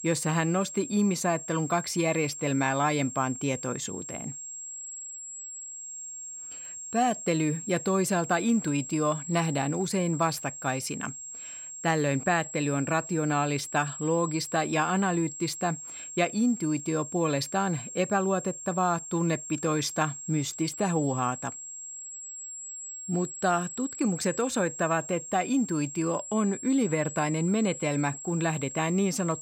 jossa hän nosti ihmisajattelun kaksi järjestelmää laajempaan tietoisuuteen. Päättely ja toisaalta intuitio nähdään usein vastakkaisina. Tällöin päättely on rationaalista, loogista ja analyyttistä ja intuitio puolestaan epäluotettavaa, tunnepitoista, mystistä huuhaata. Mutta tutkimukset osoittavat, että intuitio on ylivertainen menetelmä, kun lähdetään niin